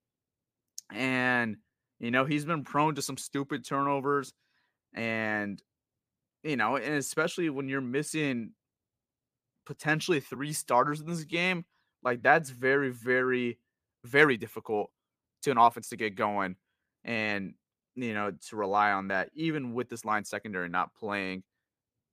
And, you know, he's been prone to some stupid turnovers. And, you know, and especially when you're missing potentially three starters in this game, like that's very, very, very difficult to an offense to get going, and you know to rely on that, even with this line secondary not playing